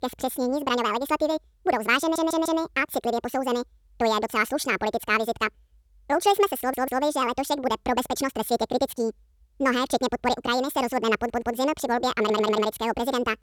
ke zpřesnění zbraňové legislativy budou zváženy a citlivě posouzeny. To je docela slušná politická vizitka. Loučili jsme se slovy, že letošek bude pro bezpečnost ve světě kritický. Mnohé, včetně podpory Ukrajiny, se rozhodne na podzim při volbě amerického prezidenta.